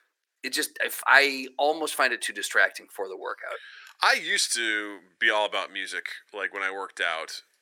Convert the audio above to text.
it just i almost find it too distracting for the workout i used to be all about music like when i worked out